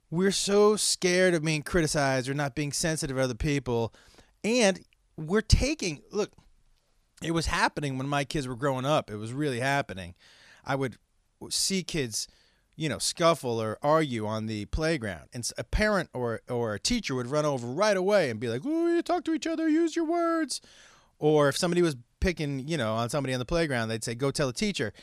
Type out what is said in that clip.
we're so scared of being criticized or not being sensitive to other people. And we're taking. Look. It was happening when my kids were growing up. It was really happening. I would see kids, you know, scuffle or argue on the playground, and a parent or, or a teacher would run over right away and be like, Ooh, "You talk to each other. Use your words." Or if somebody was picking, you know, on somebody on the playground, they'd say, "Go tell the teacher."